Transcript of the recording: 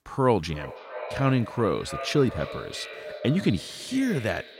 Pearl Jam, Counting Crows, The Chili Peppers. And you can hear that